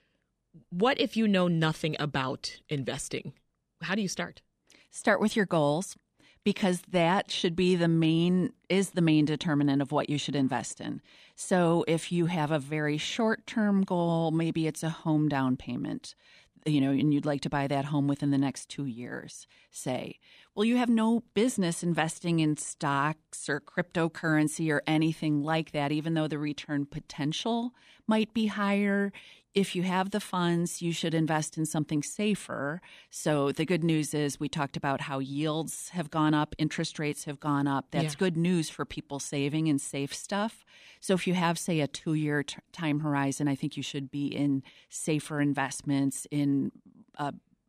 what if you know nothing about investing how do you start start with your goals because that should be the main is the main determinant of what you should invest in so if you have a very short-term goal maybe it's a home down payment you know, and you'd like to buy that home within the next two years, say. Well, you have no business investing in stocks or cryptocurrency or anything like that, even though the return potential might be higher. If you have the funds, you should invest in something safer. So the good news is we talked about how yields have gone up, interest rates have gone up. That's yeah. good news for people saving and safe stuff. So if you have, say, a two-year t- time horizon, I think you should be in safer investments in a